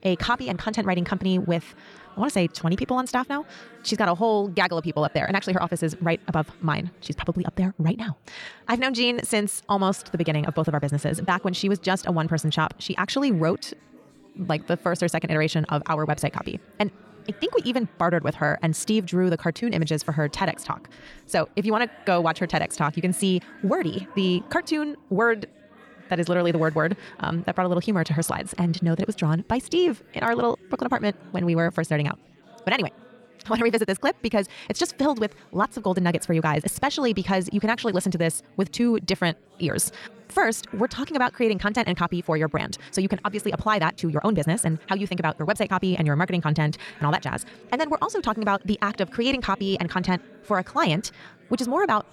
a copy and content writing company with, I want to say, 20 people on staff now. She's got a whole gaggle of people up there. And actually, her office is right above mine. She's probably up there right now. I've known Jean since almost the beginning of both of our businesses. Back when she was just a one person shop, she actually wrote like the first or second iteration of our website copy. And I think we even bartered with her, and Steve drew the cartoon images for her TEDx talk. So if you want to go watch her TEDx talk, you can see Wordy, the cartoon word that is literally the word word um, that brought a little humor to her slides and know that it was drawn by steve in our little brooklyn apartment when we were first starting out but anyway i want to revisit this clip because it's just filled with lots of golden nuggets for you guys especially because you can actually listen to this with two different ears First, we're talking about creating content and copy for your brand. So, you can obviously apply that to your own business and how you think about your website copy and your marketing content and all that jazz. And then, we're also talking about the act of creating copy and content for a client, which is more about